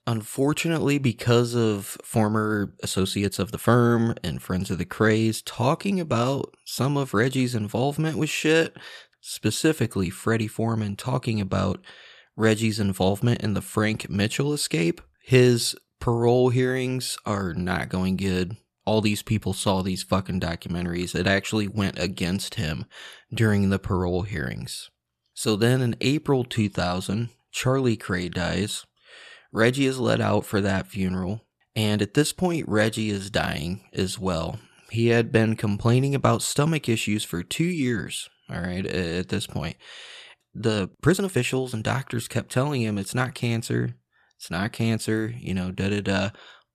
unfortunately, because of former associates of the firm and friends of the craze talking about some of Reggie's involvement with shit, specifically Freddie Foreman talking about Reggie's involvement in the Frank Mitchell escape, his parole hearings are not going good. All these people saw these fucking documentaries It actually went against him during the parole hearings. So then in April 2000, Charlie Cray dies. Reggie is let out for that funeral, and at this point, Reggie is dying as well. He had been complaining about stomach issues for two years. All right, at this point, the prison officials and doctors kept telling him, "It's not cancer, it's not cancer." You know, da da da.